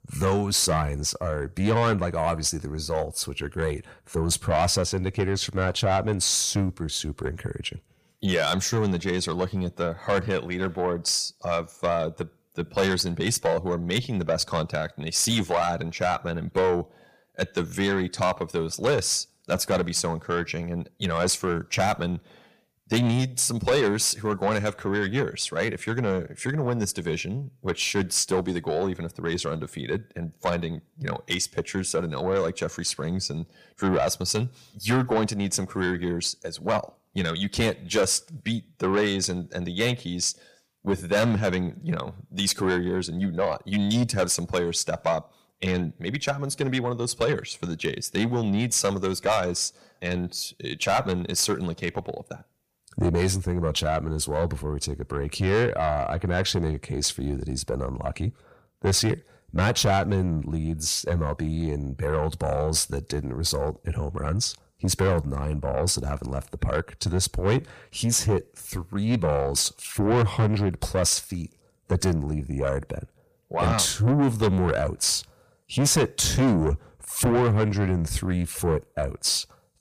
those signs are beyond, like, obviously the results, which are great. Those process indicators from Matt Chapman, super, super encouraging. Yeah, I'm sure when the Jays are looking at the hard hit leaderboards of uh, the, the players in baseball who are making the best contact and they see Vlad and Chapman and Bo at the very top of those lists that's got to be so encouraging and you know as for chapman they need some players who are going to have career years right if you're gonna if you're gonna win this division which should still be the goal even if the rays are undefeated and finding you know ace pitchers out of nowhere like jeffrey springs and drew rasmussen you're going to need some career years as well you know you can't just beat the rays and and the yankees with them having you know these career years and you not you need to have some players step up and maybe Chapman's going to be one of those players for the Jays. They will need some of those guys, and Chapman is certainly capable of that. The amazing thing about Chapman, as well, before we take a break here, uh, I can actually make a case for you that he's been unlucky this year. Matt Chapman leads MLB in barreled balls that didn't result in home runs. He's barreled nine balls that haven't left the park to this point. He's hit three balls four hundred plus feet that didn't leave the yard, Ben. Wow. And two of them were outs. He's hit two four hundred and three foot outs